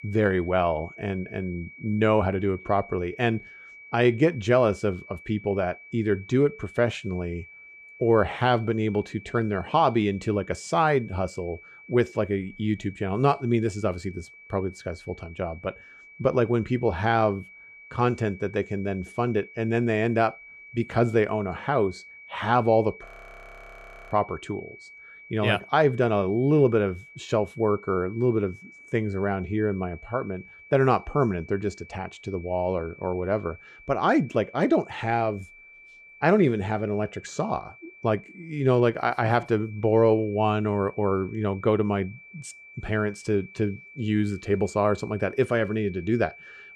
very well and and know how to do it properly and i get jealous of of people that either do it professionally or have been able to turn their hobby into like a side hustle with like a youtube channel not i mean this is obviously this probably this guys full time job but but like when people have content that they can then fund it and then they end up because they own a house have all the proper tools you know yeah. like i've done a little bit of shelf work or a little bit of things around here in my apartment that are not permanent they're just attached to the wall or, or whatever but i like i don't have i don't even have an electric saw like you know like I, I have to borrow one or or you know go to my parents to to use a table saw or something like that if i ever needed to do that